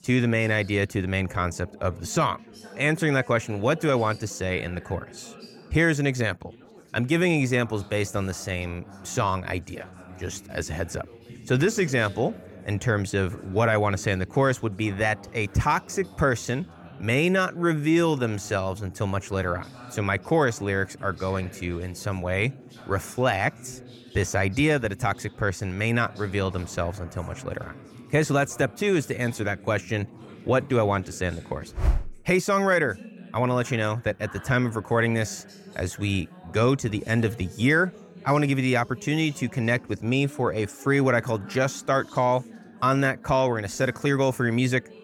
to the main idea, to the main concept of the song. Answering that question, what do I want to say in the chorus? Here's an example. I'm giving examples based on the same song idea, just as a heads up. So, this example, in terms of what I want to say in the chorus, would be that a toxic person. May not reveal themselves until much later on. So, my chorus lyrics are going to, in some way, reflect this idea that a toxic person may not reveal themselves until much later on. Okay, so that's step two is to answer that question What do I want to say in the chorus? Hey, songwriter, I wanna let you know that at the time of recording this, as we go to the end of the year, I wanna give you the opportunity to connect with me for a free, what I call just start call. On that call, we're gonna set a clear goal for your music.